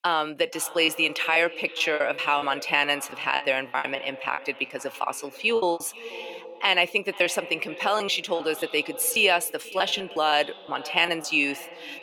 Um, that displays the entire picture of how montanans have had their environment impacted because of fossil fuels and i think that there's something compelling she told us that they could see us the flesh and blood montanans youth